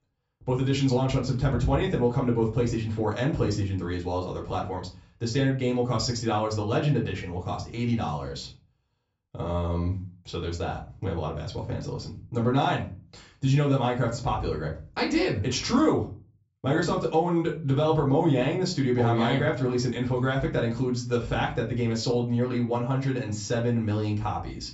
Both editions launch on September 20th and will come to both PlayStation 4 and PlayStation 3 as well as other platforms. The standard game will cost sixty dollars. The Legend Edition will cost eighty dollars. Um, so there's that. We have a lot of basketball fans to listen. Number nine. Did you know that Minecraft is popular, Greg? I did. It's true. Microsoft-owned developer Mojang, the studio behind Mo Minecraft, Yang. released an infographic that includes the fact that the game has sold nearly 107 million copies,